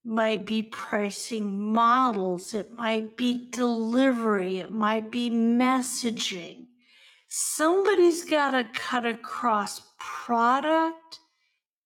might be pricing models, it might be delivery, it might be messaging. Somebody's got to cut across product